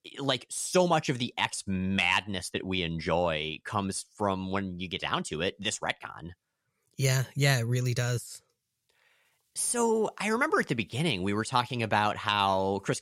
Like so much of the X madness that we enjoy comes from when you get down to it, this retcon. Yeah, yeah, it really does. So I remember at the beginning we were talking about how Chris